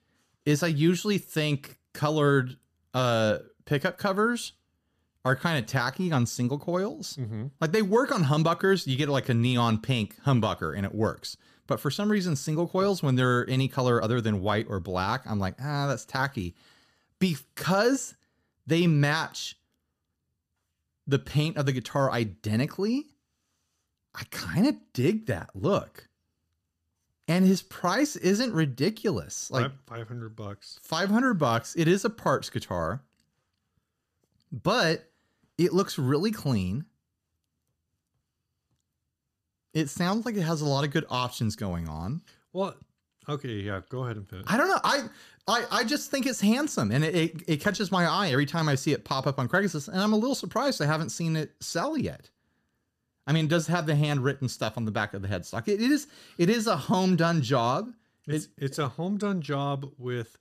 is I usually think colored uh, pickup covers are kind of tacky on single coils. Mm-hmm. Like they work on humbuckers. You get like a neon pink humbucker and it works. But for some reason, single coils, when they're any color other than white or black, I'm like, ah, that's tacky because they match the paint of the guitar identically I kind of dig that look and his price isn't ridiculous like 500 bucks 500 bucks it is a parts guitar but it looks really clean it sounds like it has a lot of good options going on well Okay, yeah, go ahead and put. I don't know. I, I I just think it's handsome and it, it, it catches my eye every time I see it pop up on Craigslist and I'm a little surprised I haven't seen it sell yet. I mean, it does have the handwritten stuff on the back of the headstock. It, it is it is a home-done job. It, it's it's a home-done job with